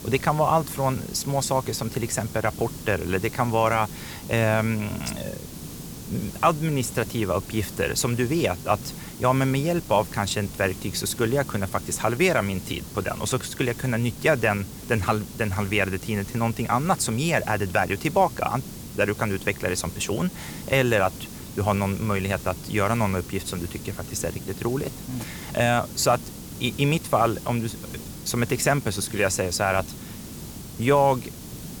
Och Det kan vara allt från små saker som till exempel rapporter, eller det kan vara eh, administrativa uppgifter som du vet att ja, men med hjälp av kanske ett verktyg så skulle jag kunna faktiskt halvera min tid på den. Och så skulle jag kunna nyttja den, den, halv, den halverade tiden till någonting annat som ger added value tillbaka, där du kan utveckla dig som person eller att du har någon möjlighet att göra någon uppgift som du tycker faktiskt är riktigt roligt. Mm. Så att i, i mitt fall, om du, som ett exempel så skulle jag säga så här att jag